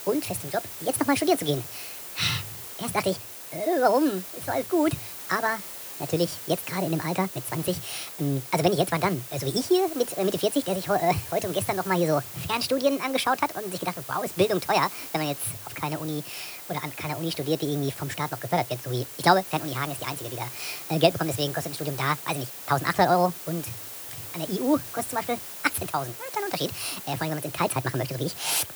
und festem Job jetzt nochmal studieren zu gehen. Erst dachte ich, äh, warum? Ist doch alles gut. Aber natürlich jetzt gerade in dem Alter mit 20. Also, wenn ich jetzt, wann dann? So wie ich hier mit Mitte 40, der sich heute und gestern noch mal hier so Fernstudien angeschaut hat und sich gedacht hat: Wow, ist Bildung teuer, wenn man jetzt auf keine Uni oder an keiner Uni studiert, die irgendwie vom Staat noch gefördert wird. So wie ich glaube, Fernuni Hagen ist die einzige, die da Geld bekommt. Deswegen kostet ein Studium da, weiß ich nicht, 1800 Euro und. An der EU kostet zum Beispiel 18.000. Na, ein kleiner Unterschied. Äh, vor allem, wenn man es in Teilzeit machen möchte, so wie ich.